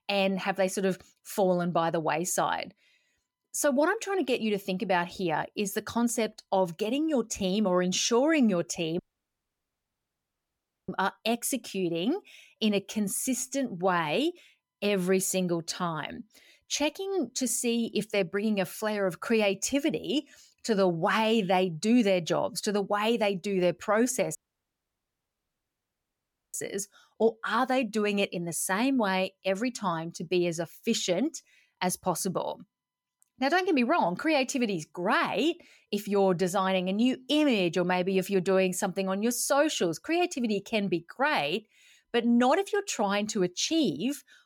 and have they sort of fallen by the wayside so what i'm trying to get you to think about here is the concept of getting your team or ensuring your team are executing in a consistent way every single time checking to see if they're bringing a flare of creativity to the way they do their jobs to the way they do their processes or are they doing it in the same way every time to be as efficient as possible? Now, don't get me wrong, creativity is great if you're designing a new image or maybe if you're doing something on your socials. Creativity can be great, but not if you're trying to achieve